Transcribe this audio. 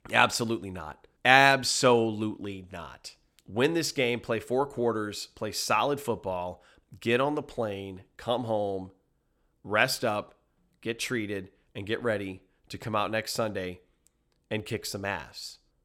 Absolutely not. Absolutely not. Win this game, play four quarters, play solid football, get on the plane, come home, rest up, get treated and get ready to come out next sunday and kick some ass